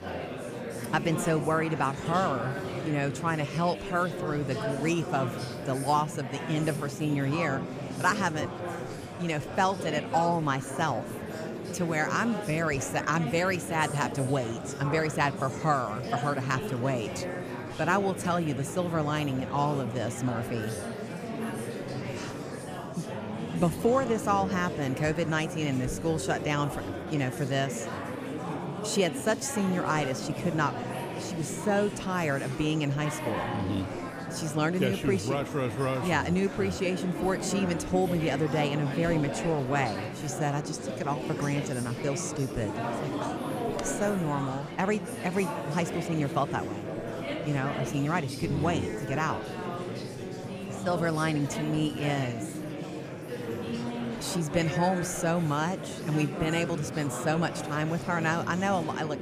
i've been so worried about her you know trying to help her through the grief of the loss of the end of her senior year that i haven't you know felt it at all myself to where i'm very sa- i'm very sad to have to wait i'm very sad for her for her to have to wait but i will tell you the silver lining in all of this murphy Before this all happened, COVID nineteen and the school shut down for you know for this, she had such senioritis. She could not. She was so tired of being in high school. Mm-hmm. She's learned a, yeah, new she appreci- rush, rush, rush yeah, a new appreciation. Yeah, a new appreciation for it. She even told me the other day in a very mature way. She said, "I just took it all for granted and I feel stupid." I was like, "So normal." Every every high school senior felt that way. You know, a senioritis. She couldn't mm-hmm. wait to get out. The silver lining to me is. She's been home so much, and we've been able to spend so much time with her. And I, I know, a lot, I look,